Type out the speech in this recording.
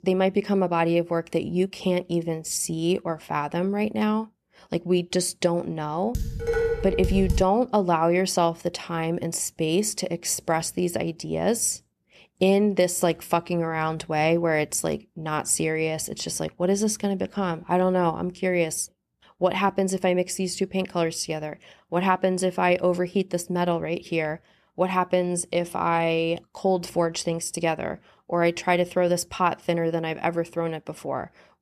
they might become a body of work that you can't even see or fathom right now. Like, we just don't know. But if you don't allow yourself the time and space to express these ideas in this like fucking around way where it's like not serious, it's just like, what is this gonna become? I don't know. I'm curious. What happens if I mix these two paint colors together? What happens if I overheat this metal right here? What happens if I cold forge things together, or I try to throw this pot thinner than I've ever thrown it before,